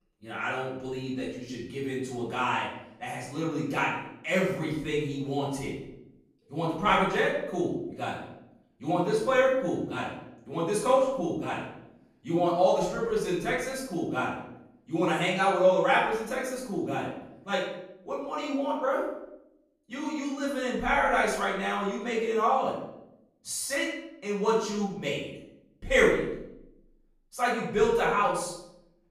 you know i don't believe that you should give in to a guy that has literally gotten everything he wanted you want the private jet cool you got it you want this player cool got it you want this coach cool got it you want all the strippers in texas cool got it you want to hang out with all the rappers in texas cool got it like what more do you want bro? you you living in paradise right now and you making it hard sit in what you made. Period. It's like you built a house